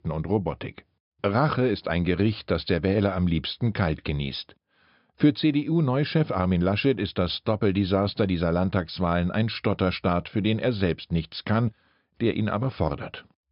und Robotik. Rache ist ein Gericht, das der Wähler am liebsten kalt genießt. Für cdu neuchef Armin Laschet ist das Doppeldesaster dieser Landtagswahlen ein Stotterstaat, für den er selbst nichts kann, der ihn aber fordert.